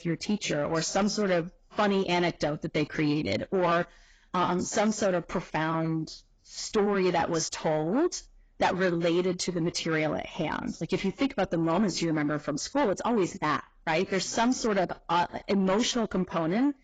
your teacher or some sort of funny anecdote that they created or um, some sort of profound story that was told that related to the material at hand. Like, if you think about the moments you remember from school, it's always that, right? There's some sort of uh, emotional component